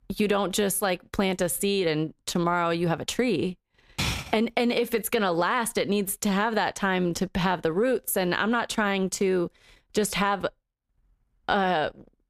you don't just like plant a seed, and tomorrow you have a tree. and And if it's gonna last, it needs to have that time to have the roots. And I'm not trying to just have a